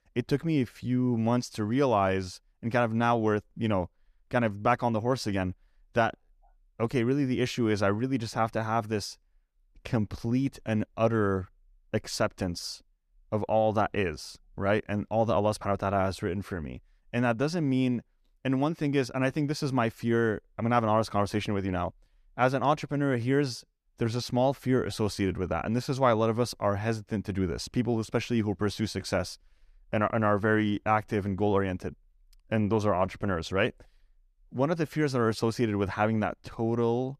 it took me a few months to realize, and kind of now we're you know kind of back on the horse again. That okay, really the issue is I really just have to have this complete and utter acceptance of all that is, right? And all that Allah Subhanahu wa Taala has written for me, and that doesn't mean. And one thing is, and I think this is my fear. I'm gonna have an honest conversation with you now. As an entrepreneur, here's there's a small fear associated with that. And this is why a lot of us are hesitant to do this. People, especially who pursue success and are and are very active and goal-oriented, and those are entrepreneurs, right? One of the fears that are associated with having that total,